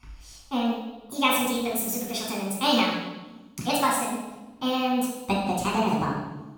Yeah, And he got some deep and some superficial tendons. Anyhow, it's busted, and the the tendon or the bone.